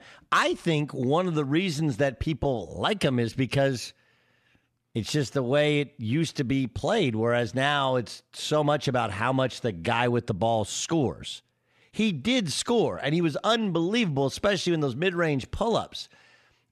I think one of the reasons that people like him is because it's just the way it used to be played, whereas now it's so much about how much the guy with the ball scores. He did score, and he was unbelievable, especially in those mid-range pull-ups,